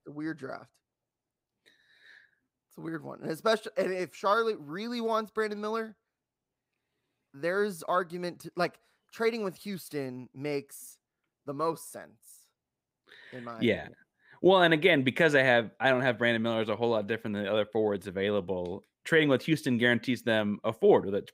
The weird draft. It's a weird one. And especially and if Charlotte really wants Brandon Miller. There's argument like trading with Houston makes the most sense. In my yeah, opinion. well, and again because I have I don't have Brandon Miller is a whole lot different than the other forwards available. Trading with Houston guarantees them a forward. that's